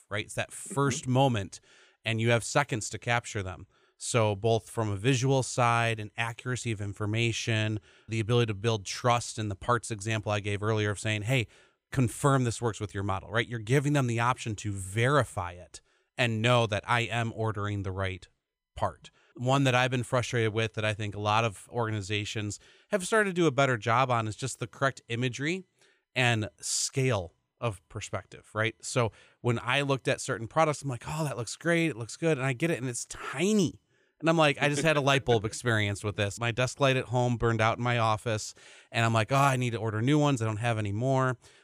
right? It's that first mm-hmm. moment and you have seconds to capture them. So, both from a visual side and accuracy of information, the ability to build trust in the parts example I gave earlier of saying, hey, confirm this works with your model, right? You're giving them the option to verify it. And know that I am ordering the right part. One that I've been frustrated with that I think a lot of organizations have started to do a better job on is just the correct imagery and scale of perspective, right? So when I looked at certain products, I'm like, oh, that looks great. It looks good. And I get it. And it's tiny and i'm like i just had a light bulb experience with this my desk light at home burned out in my office and i'm like oh i need to order new ones i don't have any more